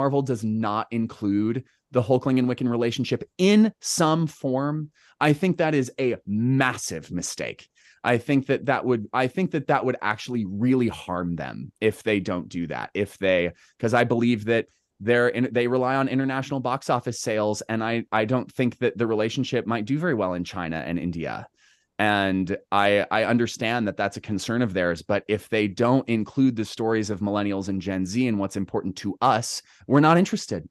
does not include the hulkling and wiccan relationship in some form i think that is a massive mistake i think that that would i think that that would actually really harm them if they don't do that if they cuz i believe that they in they rely on international box office sales and i i don't think that the relationship might do very well in china and india and i i understand that that's a concern of theirs but if they don't include the stories of millennials and gen z and what's important to us we're not interested